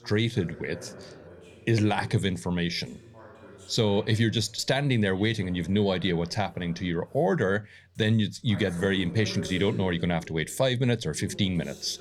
with is lack of information so, if you're just standing there waiting and you have no idea what's happening to your order, then you, you get very impatient because you don't know, or you're going to have to wait five minutes or 15 minutes.